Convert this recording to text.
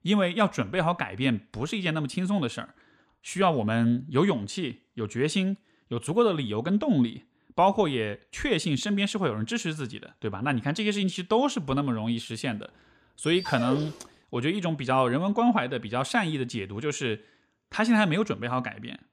因为要准备好改变不是一件那么轻松的事儿，需要我们有勇气、有决心、有足够的理由跟动力。包括也确信身边是会有人支持自己的，对吧？那你看这些事情其实都是不那么容易实现的，所以可能我觉得一种比较人文关怀的、比较善意的解读就是，他现在还没有准备好改变